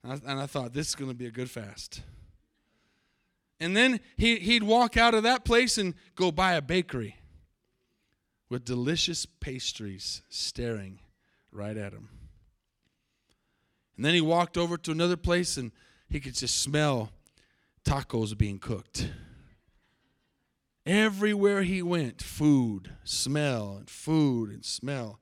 And I, th- and I thought, this is going to be a good fast. And then he, he'd walk out of that place and go buy a bakery with delicious pastries staring right at him. And then he walked over to another place and he could just smell tacos being cooked. Everywhere he went, food, smell, and food, and smell.